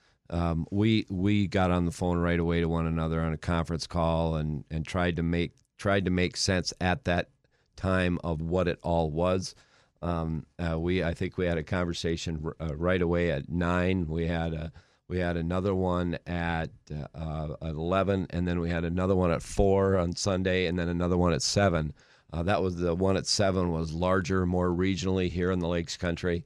um, we we got on the phone right away to one another on a conference call and and tried to make tried to make sense at that time of what it all was. Um, uh, we I think we had a conversation r- uh, right away at nine. We had a we had another one at, uh, at 11 and then we had another one at 4 on sunday and then another one at 7 uh, that was the one at 7 was larger more regionally here in the lakes country